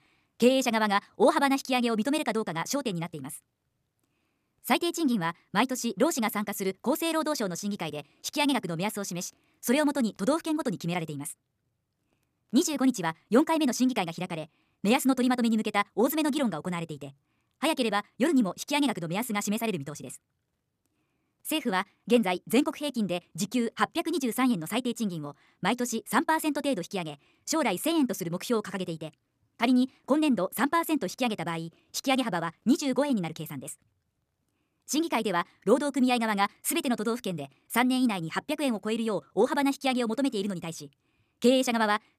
経営者側が大幅な引き上げを認めるかどうかが焦点になっています最低賃金は毎年、労使が参加する厚生労働省の審議会で引き上げ額の目安を示し、それをもとに都道府県ごとに決められています。25日は4回目の審議会が開かれ、目安の取りまとめに向けた大詰めの議論が行われていて、早ければ夜にも引き上げ額の目安が示される見通しです。政府は現在、全国平均で時給823円の最低賃金を毎年3%程度引き上げ将来1000円とする目標を掲げていて仮に今年度3%引き上げた場合引き上げ幅は25円になる計算です。審議会ででは労働組合側が全ての都道府県で3年以内に800円を超えるよう大幅な引き上げを求めているのに対し、経営者側は